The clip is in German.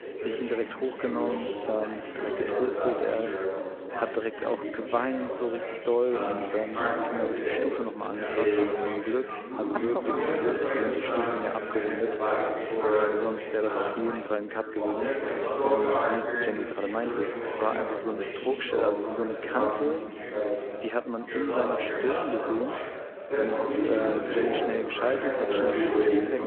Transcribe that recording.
Ich ihn direkt hochgenommen, ähm, direkt getröstet. Er hat direkt auch geweint, so richtig doll. Und dann habe ich mir aber die Stufe nochmal angefasst und zum Glück, also abgerundet, wirklich zum Glück, sind die Stufen hier abgerundet, weil sonst wäre das auf jeden Fall ein Cut gewesen. Und wie Jenny gerade meinte, es war einfach so eine Druckstelle, also so eine Kante. Die hat man in seiner Stirn gesehen. Dann hat äh, Jenny schnell geschaltet, hat schnell dieses Kühlpack